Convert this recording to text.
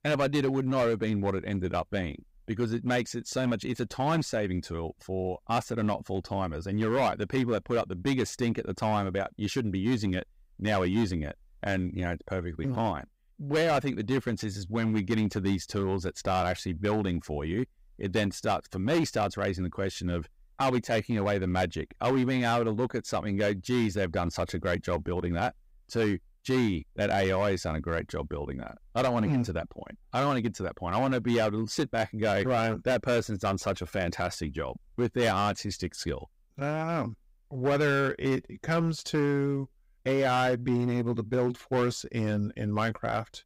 And if I did, it would not have been what it ended up being because it makes it so much it's a time saving tool for us that are not full timers and you're right the people that put up the biggest stink at the time about you shouldn't be using it now we're using it and you know it's perfectly fine where i think the difference is is when we're getting to these tools that start actually building for you it then starts for me starts raising the question of are we taking away the magic are we being able to look at something and go geez they've done such a great job building that to Gee, that AI has done a great job building that. I don't want to get mm. to that point. I don't want to get to that point. I want to be able to sit back and go, Right, "That person's done such a fantastic job with their artistic skill." Uh, whether it comes to AI being able to build for us in in Minecraft